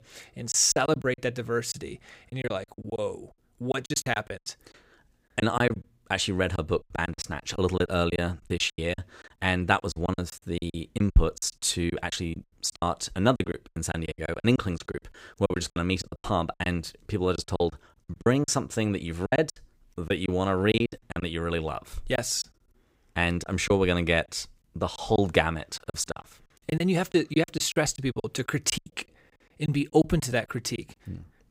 and celebrate that diversity. And you're like, whoa, what just happened? And I actually read her book Bandersnatch a little bit earlier this year and that was one of the inputs to actually start another group in San Diego an inklings group where we're just going to meet at the pub and people are just told bring something that you've read that you want to read and that you really love yes and i'm sure we're going to get the whole gamut of stuff and then you have to you have to stress to people to critique and be open to that critique mm.